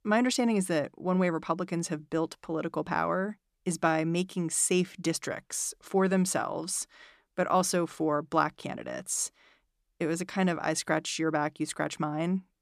my understanding is that one-way republicans have built political power is by making safe districts for themselves but also for black candidates it was a kind of i scratch your back you scratch mine